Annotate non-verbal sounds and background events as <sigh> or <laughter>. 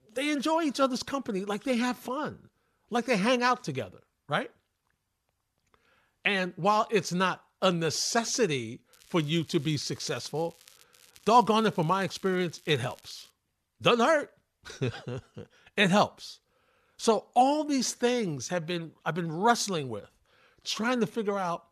they enjoy each other's company like they have fun, like they hang out together, right? And while it's not a necessity for you to be successful, doggone it! From my experience, it helps. Doesn't hurt. <laughs> It helps. So all these things have been I've been wrestling with, trying to figure out